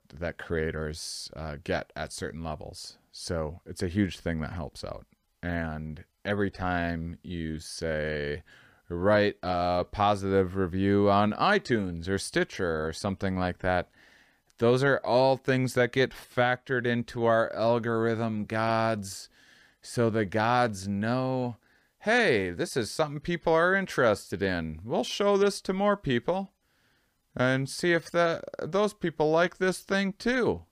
that creators uh, get at certain levels so it's a huge thing that helps out and every time you say write a positive review on itunes or stitcher or something like that those are all things that get factored into our algorithm gods so the gods know hey this is something people are interested in we'll show this to more people and see if the, those people like this thing too